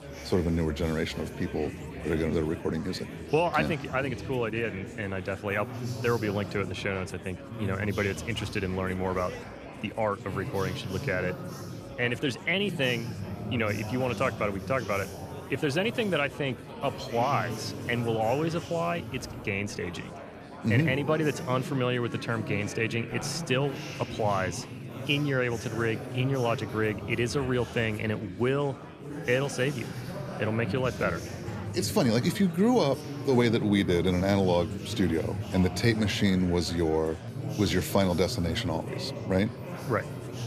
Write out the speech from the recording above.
sort of a newer generation of people that are going that are recording music. Well, I yeah. think I think it's a cool idea, and and I definitely I'll, there will be a link to it in the show notes. I think you know anybody that's interested in learning more about the art of recording should look at it. And if there's anything you know, if you want to talk about it, we can talk about it. If there's anything that I think applies and will always apply, it's gain staging. Mm-hmm. And anybody that's unfamiliar with the term gain staging, it still applies. In your Ableton rig, in your Logic rig, it is a real thing, and it will, it'll save you, it'll make your life better. It's funny, like if you grew up the way that we did in an analog studio, and the tape machine was your was your final destination always, right? Right.